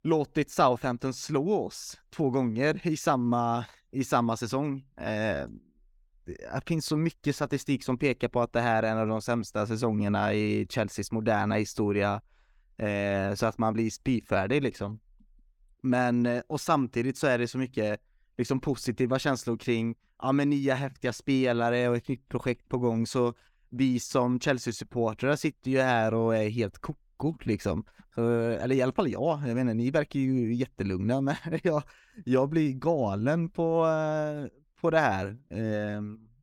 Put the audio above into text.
låtit Southampton slå oss två gånger i samma, i samma säsong. Eh, det finns så mycket statistik som pekar på att det här är en av de sämsta säsongerna i Chelseas moderna historia. Eh, så att man blir spifärdig liksom. Men, och samtidigt så är det så mycket liksom positiva känslor kring ja, med nya häftiga spelare och ett nytt projekt på gång. så vi som chelsea Chelsea-supportrar sitter ju här och är helt kokot liksom. Eller i alla fall ja. jag, vet inte, ni verkar ju jättelugna men jag, jag blir galen på, på det här.